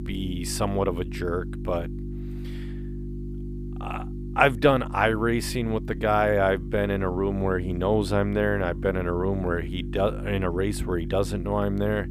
be somewhat of a jerk, but uh, I've done I racing with the guy. I've been in a room where he knows I'm there, and I've been in a room where he does in a race where he doesn't know I'm there.